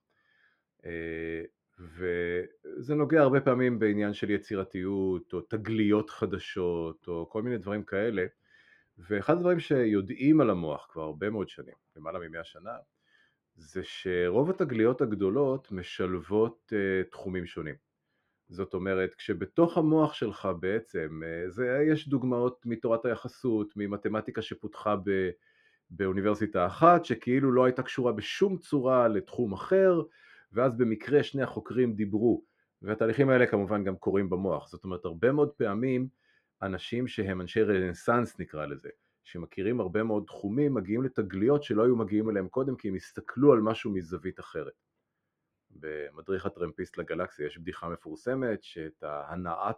וזה נוגע הרבה פעמים בעניין של יצירתיות או תגליות חדשות או כל מיני דברים כאלה. ואחד הדברים שיודעים על המוח כבר הרבה מאוד שנים, למעלה ממאה שנה, זה שרוב התגליות הגדולות משלבות uh, תחומים שונים. זאת אומרת, כשבתוך המוח שלך בעצם, uh, זה, יש דוגמאות מתורת היחסות, ממתמטיקה שפותחה ב, באוניברסיטה אחת, שכאילו לא הייתה קשורה בשום צורה לתחום אחר, ואז במקרה שני החוקרים דיברו, והתהליכים האלה כמובן גם קורים במוח. זאת אומרת, הרבה מאוד פעמים, אנשים שהם אנשי רנסאנס נקרא לזה, שמכירים הרבה מאוד תחומים, מגיעים לתגליות שלא היו מגיעים אליהם קודם כי הם הסתכלו על משהו מזווית אחרת. במדריך הטרמפיסט לגלקסיה יש בדיחה מפורסמת שאת